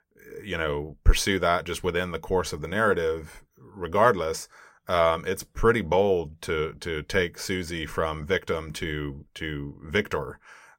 you know pursue that just within the course of the narrative, regardless, um, it's pretty bold to to take Susie from victim to to Victor.